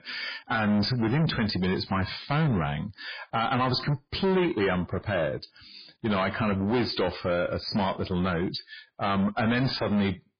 And within twenty minutes, my phone rang, uh, and I was completely unprepared. You know, I kind of whizzed off a, a smart little note. Um, and then suddenly,